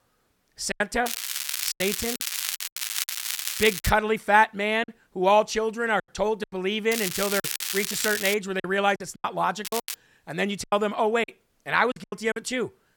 Santa, Satan, big cuddly fat man who all children are told to believe in until they reach a certain age where they realize it's not logical. And then you tell them, oh, wait, and I was guilty of it too.